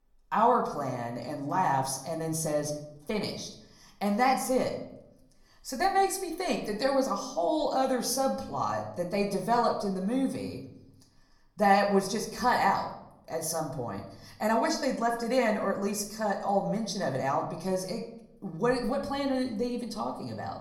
Our plan, and laughs, and then says, Finished. And that's it. So that makes me think that there was a whole other subplot that they developed in the movie that was just cut out at some point. And I wish they'd left it in or at least cut all mention of it out because it what what plan are they even talking